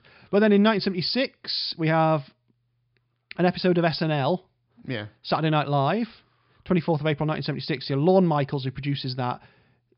But then in nineteen seventy six we have an episode of SNL. Yeah. Saturday Night Live, twenty fourth of April nineteen seventy six, here Lorne Michaels, who produces that,